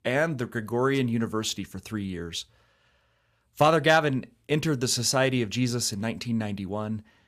and the Gregorian University for three years. Father Gavin entered the Society of Jesus in 1991